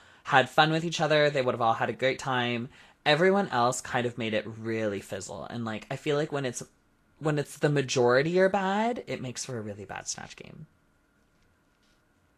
had fun with each other they would have all had a great time everyone else kind of made it really fizzle and like i feel like when it's when it's the majority are bad it makes for a really bad snatch game